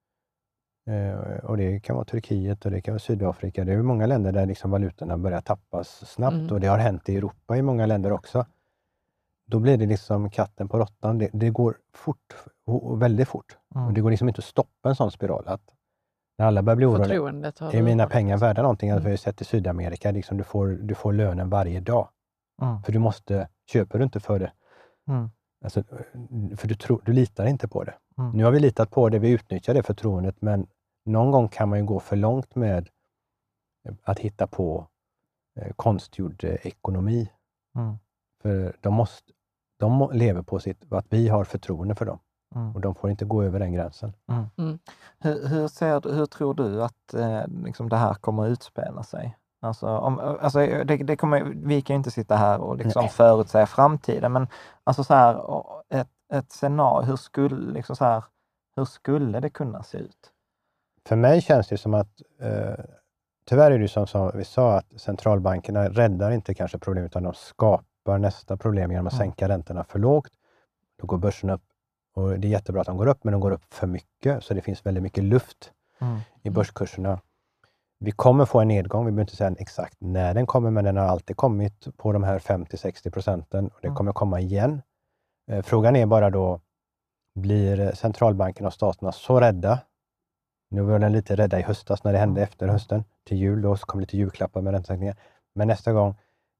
Eh, och Det kan vara Turkiet och det kan vara Sydafrika. Det är många länder där liksom valutorna börjar tappas snabbt mm. och det har hänt i Europa i många länder också. Då blir det liksom katten på råttan. Det, det går fort väldigt fort. Mm. Och Det går liksom inte att stoppa en sån spiral. Att när alla börjar bli oroliga. Är mina ordentligt. pengar värda någonting? Mm. Att vi har ju sett i Sydamerika, liksom du, får, du får lönen varje dag. Mm. För du måste, köper du inte för det? Mm. Alltså, för du, tror, du litar inte på det. Mm. Nu har vi litat på det, vi utnyttjar det förtroendet, men någon gång kan man ju gå för långt med att hitta på konstgjord ekonomi. Mm. För de måste de lever på sitt och att vi har förtroende för dem. Mm. Och De får inte gå över den gränsen. Mm. Mm. Hur, hur, ser, hur tror du att eh, liksom det här kommer att utspela sig? Alltså, om, alltså, det, det kommer, vi kan ju inte sitta här och liksom förutsäga framtiden, men alltså så här, ett, ett scenario, hur skulle, liksom så här, hur skulle det kunna se ut? För mig känns det som att, eh, tyvärr är det som, som vi sa, att centralbankerna räddar inte kanske problem, utan de skapar bara nästa problem är att mm. sänka räntorna för lågt, då går börsen upp. och Det är jättebra att de går upp, men de går upp för mycket, så det finns väldigt mycket luft mm. i börskurserna. Vi kommer få en nedgång, vi behöver inte säga exakt när den kommer, men den har alltid kommit på de här 50-60 procenten och mm. det kommer komma igen. Frågan är bara då, blir centralbanken och staterna så rädda? Nu var den lite rädda i höstas, när det hände efter hösten, till jul då, så kom lite julklappar med räntesänkningar, men nästa gång,